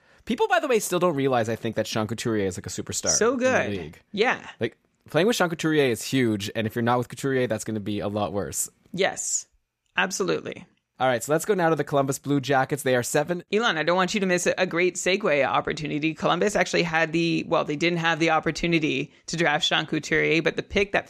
People, by the way, still don't realize. I think that Sean Couturier is like a superstar. So good. In the league. Yeah. Like. Playing with Sean Couturier is huge. And if you're not with Couturier, that's going to be a lot worse. Yes. Absolutely. All right. So let's go now to the Columbus Blue Jackets. They are seven. Elon, I don't want you to miss a great segue opportunity. Columbus actually had the, well, they didn't have the opportunity to draft Sean Couturier, but the pick that